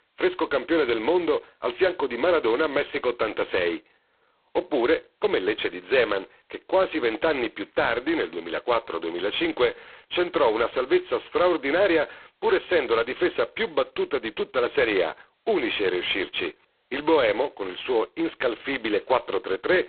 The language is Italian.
fresco campione del mondo, al fianco di Maradona, Messico 86 oppure, come il Lecce di Zeman, che quasi vent'anni più tardi, nel 2004-2005, centrò una salvezza straordinaria, pur essendo la difesa più battuta di tutta la Serie A, unice a riuscirci. Il boemo, con il suo inscalfibile